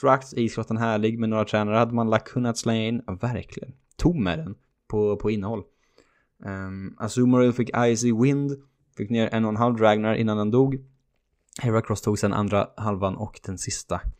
isgrottan härlig med några tränare hade man la kunnat slänga in verkligen tom är den på, på innehåll Um, Azumarill fick Icy Wind, fick ner en och en halv Dragnar innan han dog Heracross tog sedan andra halvan och den sista